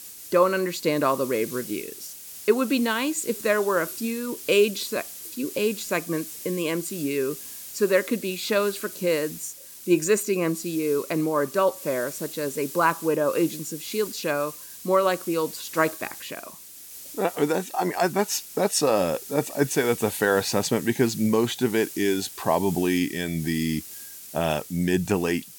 Don't understand all the rave reviews. It would be nice if there were a few age se- few age segments in the MCU, so there could be shows for kids." the existing MCU and more adult fair, such as a black widow agents of shield show more like the old strike back show. That's, I mean, I, that's, that's a, that's, I'd say that's a fair assessment because most of it is probably in the, uh, mid to late